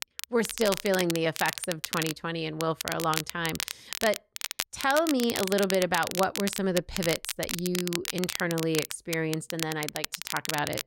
we're still feeling the effects of 2020 and will for a long time but Tell me a little bit about what were some of the pivots that you internally experienced and then I'd like to talk about it